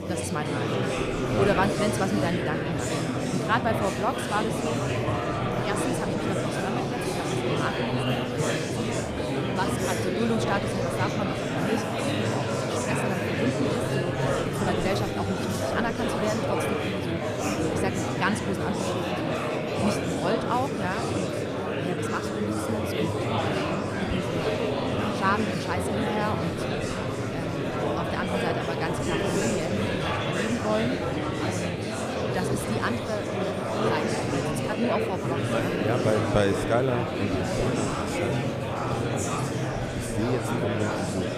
Das ist meine Meinung. Ja. Oder wenn es was mit deinen Gedanken macht. Und gerade bei Vor blocks war das so, erstens habe ich mich damit auseinandergesetzt, ich habe das auch nachgelesen, auch wenn ich es vergessen habe, was gerade so Duldungsstatus, hey, was darf man, was darf man nicht und auch dieser Stress, der damit verbunden ist, so von der Gesellschaft auch nicht richtig anerkannt zu werden, trotzdem irgendwie so, ich sage in ganz großen Anführungsstrichen so nicht gewollt auch, ja und hey, was machst du, du nichts nutzt und ähm, du bringst nur Schaden und Scheiße hierher und ähm, auf der anderen Seite aber ganz klar Familien, die halt überleben wollen. Und das ist die andere Seite. Jetzt gerade nur auch vor Blogs, ich mein, ja. Ja, bei, bei Skyline und dem Thema ist halt, ich, ich sehe jetzt nicht unbedingt die,